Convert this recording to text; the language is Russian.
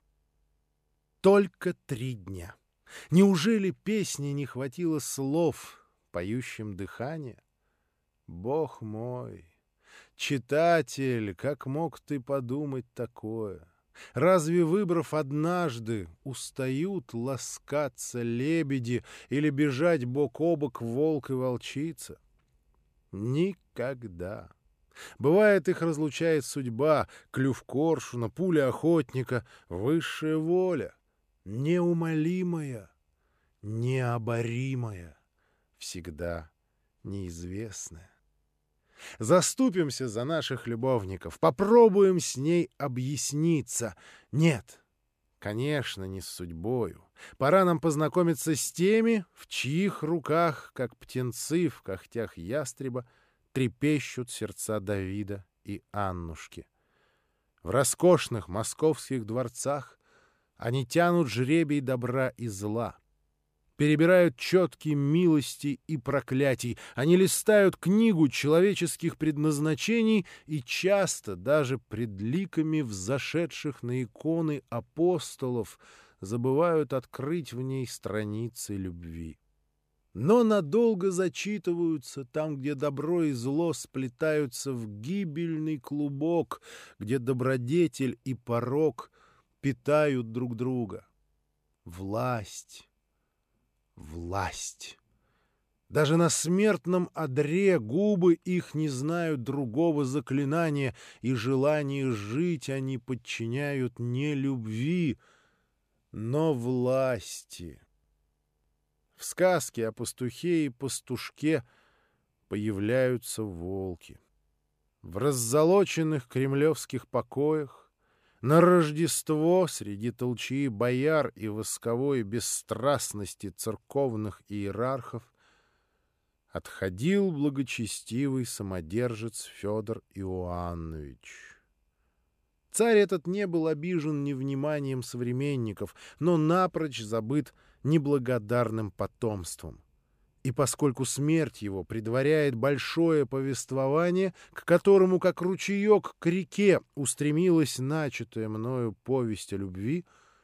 Только три дня. Неужели песни не хватило слов, поющим дыхание? Бог мой, читатель, как мог ты подумать такое? Разве, выбрав однажды, устают ласкаться лебеди или бежать бок о бок волк и волчица? Никогда. Бывает, их разлучает судьба, клюв коршуна, пуля охотника, высшая воля, неумолимая, необоримая, всегда неизвестная. Заступимся за наших любовников, попробуем с ней объясниться. Нет, Конечно, не с судьбою. Пора нам познакомиться с теми, в чьих руках, как птенцы в когтях ястреба, трепещут сердца Давида и Аннушки. В роскошных московских дворцах они тянут жребий добра и зла, перебирают четкие милости и проклятий, они листают книгу человеческих предназначений и часто даже пред ликами взошедших на иконы апостолов забывают открыть в ней страницы любви. Но надолго зачитываются там, где добро и зло сплетаются в гибельный клубок, где добродетель и порог питают друг друга. Власть власть. Даже на смертном одре губы их не знают другого заклинания, и желание жить они подчиняют не любви, но власти. В сказке о пастухе и пастушке появляются волки. В раззолоченных кремлевских покоях на Рождество среди толчии бояр и восковой бесстрастности церковных иерархов отходил благочестивый самодержец Федор Иоаннович. Царь этот не был обижен невниманием современников, но напрочь забыт неблагодарным потомством. И поскольку смерть его предваряет большое повествование, к которому, как ручеек к реке, устремилась начатая мною повесть о любви,